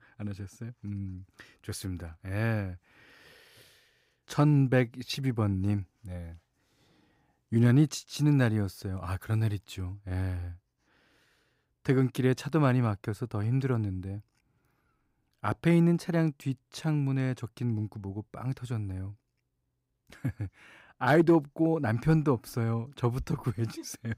안 하셨어요? 음, 좋습니다. 예. 1112번님, 예. 네. 유난이 지치는 날이었어요. 아, 그런 날 있죠. 예, 퇴근길에 차도 많이 막혀서 더 힘들었는데, 앞에 있는 차량 뒷 창문에 적힌 문구 보고 빵 터졌네요. 아이도 없고 남편도 없어요. 저부터